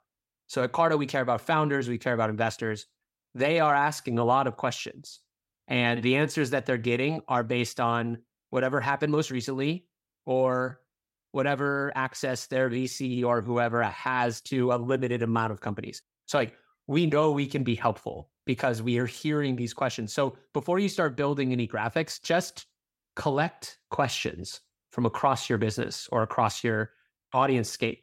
So at Cardo, we care about founders, we care about investors. They are asking a lot of questions. And the answers that they're getting are based on whatever happened most recently or whatever access their VC or whoever has to a limited amount of companies. So like we know we can be helpful because we are hearing these questions. So before you start building any graphics, just collect questions from across your business or across your audience scape.